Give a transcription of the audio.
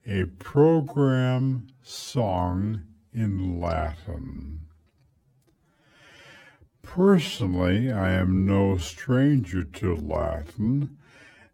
a program sung in Latin. Personally, I am no stranger to Latin,